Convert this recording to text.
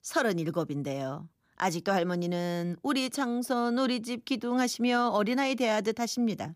서른 일곱인데요. 아직도 할머니는 우리 장소, 우리 집 기둥하시며 어린아이 대하듯 하십니다.